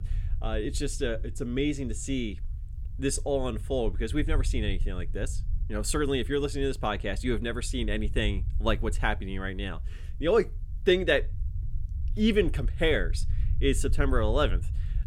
Uh, it's just uh, it's amazing to see this all unfold because we've never seen anything like this. You know Certainly, if you're listening to this podcast, you have never seen anything like what's happening right now. The only thing that even compares is September 11th.